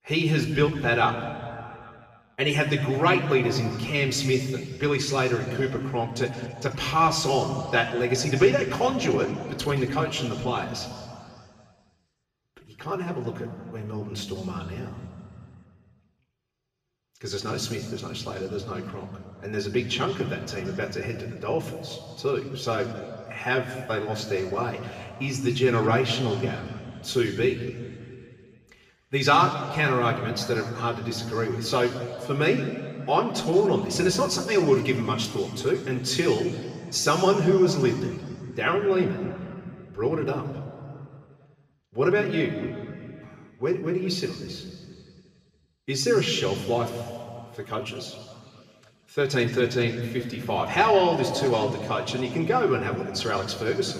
He has built that up. And he had the great leaders in Cam Smith and Billy Slater and Cooper Cronk to, to pass on that legacy, to be that conduit between the coach and the players. But you can't have a look at where Melbourne Storm are now. Because there's no Smith, there's no Slater, there's no Cronk. And there's a big chunk of that team about to head to the Dolphins too. So... Have they lost their way? Is the generational gap too big? These are counter arguments that are hard to disagree with. So for me, I'm torn on this, and it's not something I would have given much thought to until someone who has lived it, Darren Lehman, brought it up. What about you? Where, where do you sit on this? Is there a shelf life for coaches? 13, 13, 55. How old is too old to coach? And you can go and have a look at Sir Alex